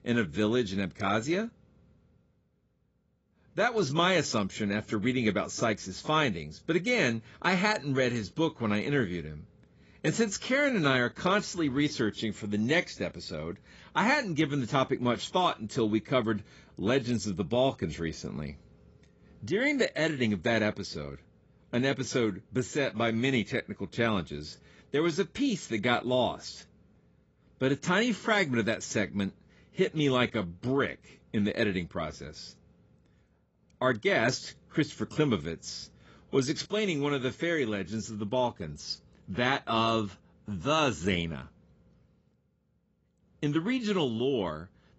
in a village in abkhazia that was my assumption after reading about sykes's findings but again i hadn't read his book when i interviewed him and since Karen and I are constantly researching for the next episode, I hadn't given the topic much thought until we covered Legends of the Balkans recently. During the editing of that episode, an episode beset by many technical challenges, there was a piece that got lost. But a tiny fragment of that segment hit me like a brick in the editing process. Our guest, Christopher Klimovitz, was explaining one of the fairy legends of the Balkans that of the zena in the regional lore